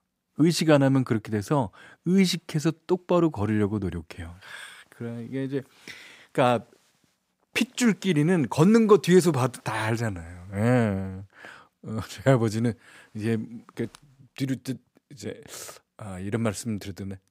의식 안 하면 그렇게 돼서 의식해서 똑바로 걸으려고 노력해요. 그래. 이게 이제, 그니까, 핏줄끼리는 걷는 거 뒤에서 봐도 다 알잖아요. 예. 어, 제 아버지는 이제, 그, 뒤로 이제, 아, 이런 말씀 드렸도 되네.